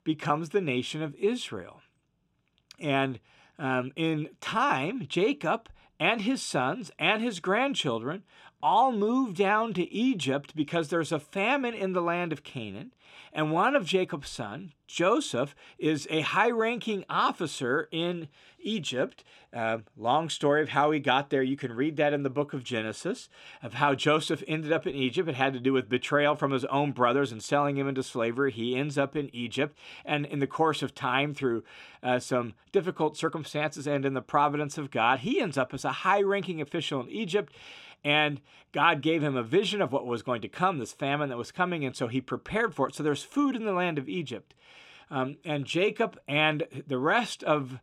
becomes the nation of israel and um, in time jacob and his sons and his grandchildren all move down to Egypt because there's a famine in the land of Canaan, and one of Jacob's son Joseph is a high-ranking officer in Egypt. Uh, long story of how he got there, you can read that in the book of Genesis of how Joseph ended up in Egypt. It had to do with betrayal from his own brothers and selling him into slavery. He ends up in Egypt, and in the course of time, through uh, some difficult circumstances and in the providence of God, he ends up as a high-ranking official in egypt and god gave him a vision of what was going to come this famine that was coming and so he prepared for it so there's food in the land of egypt um, and jacob and the rest of